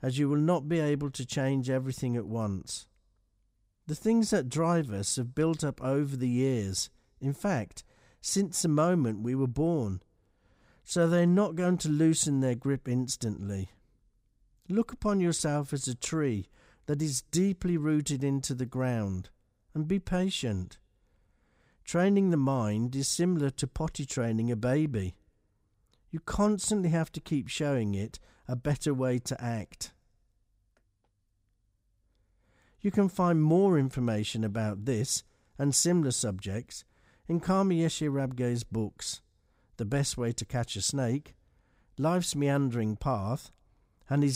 as you will not be able to change everything at once. The things that drive us have built up over the years, in fact, since the moment we were born, so they are not going to loosen their grip instantly. Look upon yourself as a tree that is deeply rooted into the ground, and be patient. Training the mind is similar to potty training a baby. You constantly have to keep showing it a better way to act. You can find more information about this and similar subjects in Kami Yeshi Rabge's books, The Best Way to Catch a Snake, Life's Meandering Path, and